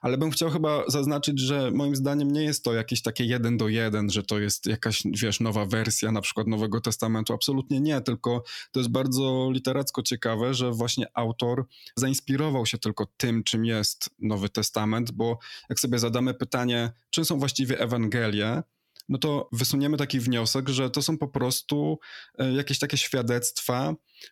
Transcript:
ale bym chciał chyba zaznaczyć, że moim zdaniem nie jest to jakieś takie jeden do jeden, że to jest jakaś, wiesz, nowa wersja, na przykład nowego testamentu. Absolutnie nie. Tylko to jest bardzo literacko ciekawe, że właśnie autor zainspirował się tylko tym, czym jest nowy testament, bo jak sobie zadamy pytanie, czym są właściwie ewangelie, no to wysuniemy taki wniosek, że to są po prostu jakieś takie świadectwa.